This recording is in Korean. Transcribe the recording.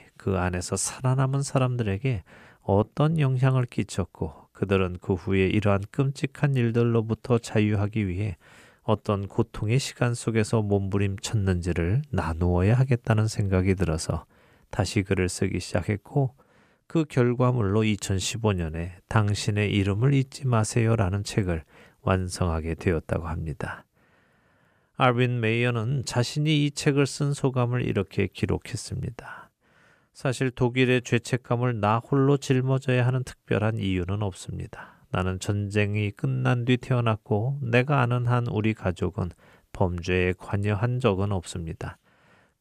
그 안에서 살아남은 사람들에게 어떤 영향을 끼쳤고 그들은 그 후에 이러한 끔찍한 일들로부터 자유하기 위해 어떤 고통의 시간 속에서 몸부림쳤는지를 나누어야 하겠다는 생각이 들어서 다시 글을 쓰기 시작했고 그 결과물로 2015년에 당신의 이름을 잊지 마세요라는 책을 완성하게 되었다고 합니다. 아빈 메이어는 자신이 이 책을 쓴 소감을 이렇게 기록했습니다. 사실 독일의 죄책감을 나 홀로 짊어져야 하는 특별한 이유는 없습니다. 나는 전쟁이 끝난 뒤 태어났고 내가 아는 한 우리 가족은 범죄에 관여한 적은 없습니다.